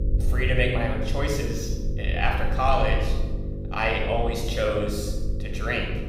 free to make my own choices after college, I always chose to drink.